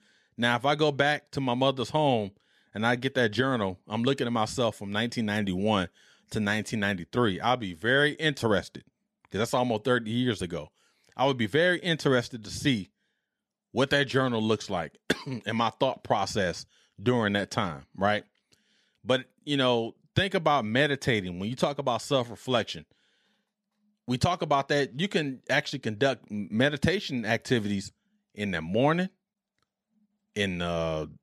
Now, if I go back to my mother's home and I get that journal, I'm looking at myself from 1991 to 1993. I'll be very interested because that's almost 30 years ago. I would be very interested to see what that journal looks like and my thought process during that time, right? But, you know, think about meditating when you talk about self-reflection we talk about that you can actually conduct meditation activities in the morning in the